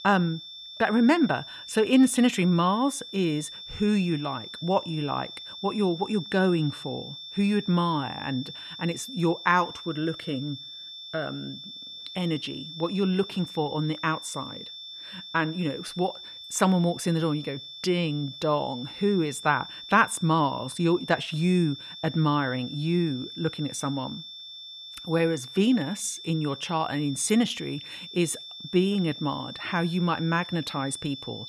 Um, but remember, so in the synastry, Mars is who you like, what you like, what you're what you're going for, who you admire, and and it's your outward looking um energy, what you're looking for on the outside, and you know it's what someone walks in the door and you go ding dong, who is that? That's Mars. You that's you admiring you looking at someone, whereas Venus in your chart and in synastry is. Being admired, how you might magnetize people,